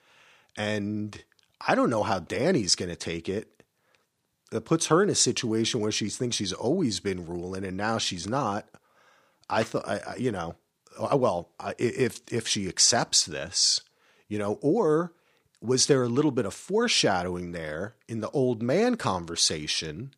And I don't know how Danny's going to take it. That puts her in a situation where she thinks she's always been ruling, and now she's not. I thought. I, I you know. I, well, I, if if she accepts this. You know, or was there a little bit of foreshadowing there in the old man conversation